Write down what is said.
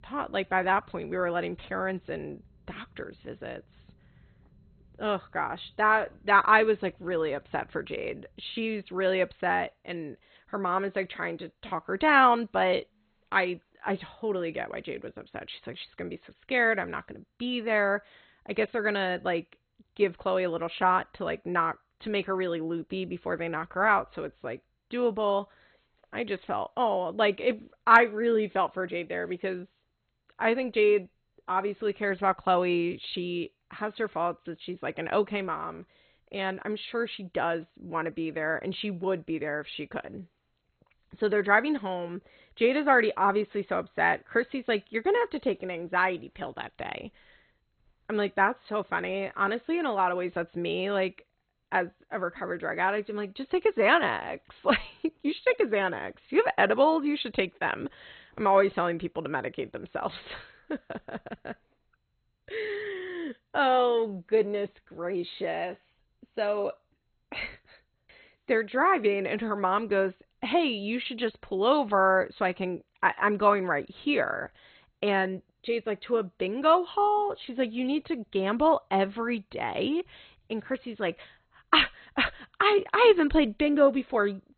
thought like by that point we were letting parents and doctors visits. Oh gosh. That that I was like really upset for Jade. She's really upset and her mom is like trying to talk her down, but I I totally get why Jade was upset. She's like, she's going to be so scared. I'm not going to be there. I guess they're going to like give Chloe a little shot to like not to make her really loopy before they knock her out. So it's like doable. I just felt, oh, like if I really felt for Jade there because I think Jade obviously cares about Chloe. She has her faults, but she's like an okay mom. And I'm sure she does want to be there and she would be there if she could. So they're driving home. Jade is already obviously so upset. Chrissy's like, "You're gonna have to take an anxiety pill that day." I'm like, "That's so funny." Honestly, in a lot of ways, that's me. Like, as a recovered drug addict, I'm like, "Just take a Xanax. Like, you should take a Xanax. You have edibles. You should take them." I'm always telling people to medicate themselves. oh goodness gracious! So they're driving, and her mom goes. Hey, you should just pull over so I can. I, I'm going right here, and Jade's like to a bingo hall. She's like, you need to gamble every day, and Chrissy's like, I, I I haven't played bingo